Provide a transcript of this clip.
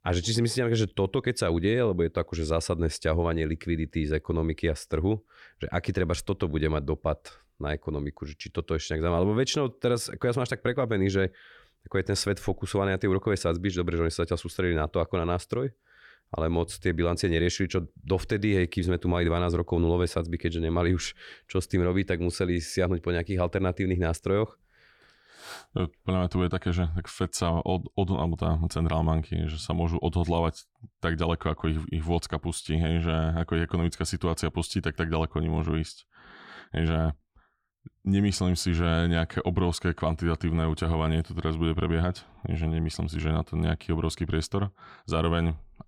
A že či si myslíte, že toto keď sa udeje, lebo je to akože zásadné sťahovanie likvidity z ekonomiky a z trhu, že aký treba, že toto bude mať dopad na ekonomiku, že či toto ešte nejak zaujíma. Lebo väčšinou teraz, ako ja som až tak prekvapený, že ako je ten svet fokusovaný na tie úrokové sadzby, že dobre, že oni sa zatiaľ sústredili na to ako na nástroj, ale moc tie bilancie neriešili, čo dovtedy, hej, keď sme tu mali 12 rokov nulové sadzby, keďže nemali už čo s tým robiť, tak museli siahnuť po nejakých alternatívnych nástrojoch. Podľa no, mňa to bude také, že tak FED sa od, od, alebo tá centrál banky, že sa môžu odhodlávať tak ďaleko, ako ich, ich vôcka pustí, hej, že ako ich ekonomická situácia pustí, tak tak ďaleko oni môžu ísť. Hej, že Nemyslím si, že nejaké obrovské kvantitatívne uťahovanie tu teraz bude prebiehať. Že nemyslím si, že je na to nejaký obrovský priestor. Zároveň